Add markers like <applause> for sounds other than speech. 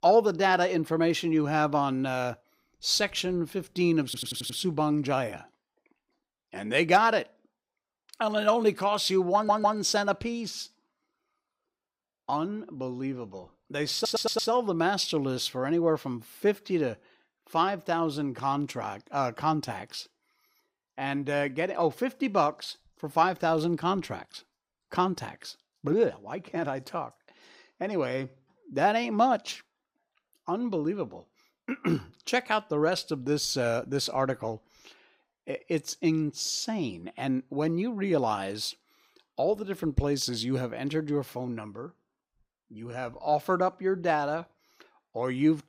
all the data information you have on uh, section 15 of Subang Jaya and they got it and it only costs you one cent a piece unbelievable they sell the master list for anywhere from 50 to 5000 uh, contacts and uh, get oh 50 bucks for 5000 contacts contacts why can't i talk anyway that ain't much unbelievable <clears throat> check out the rest of this uh, this article it's insane. And when you realize all the different places you have entered your phone number, you have offered up your data, or you've